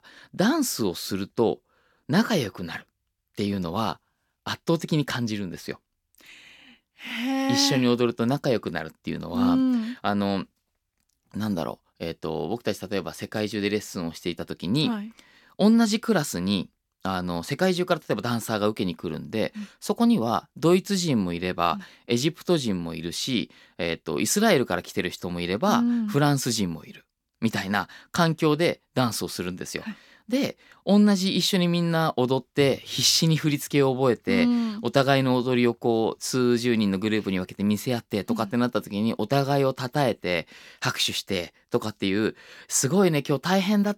ダンスをすると仲良くなるっていうのは圧倒的に感じるんですよ。一緒に踊ると仲良くなるっていうのは何、うん、だろう、えー、と僕たち例えば世界中でレッスンをしていた時に、はい、同じクラスにあの世界中から例えばダンサーが受けに来るんで、うん、そこにはドイツ人もいれば、うん、エジプト人もいるし、えー、とイスラエルから来てる人もいればフランス人もいる、うん、みたいな環境でダンスをするんですよ。はいで同じ一緒にみんな踊って必死に振り付けを覚えて、うん、お互いの踊りをこう数十人のグループに分けて見せ合ってとかってなった時に、うん、お互いをたたえて拍手してとかっていう「すごいね今日大変だ